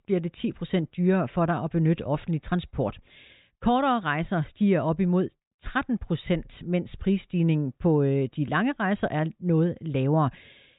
bliver det 10% dyrere for dig at benytte offentlig transport. Kortere rejser stiger op imod 13%, mens prisstigningen på de lange rejser er noget lavere.